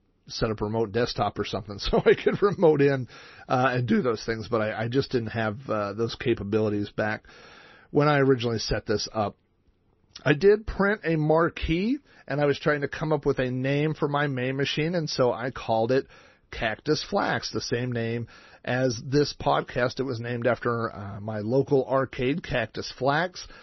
Set up a remote desktop or something so I could remote in uh, and do those things, but I, I just didn't have uh, those capabilities back when I originally set this up. I did print a marquee and I was trying to come up with a name for my main machine, and so I called it Cactus Flax, the same name as this podcast. It was named after uh, my local arcade, Cactus Flax.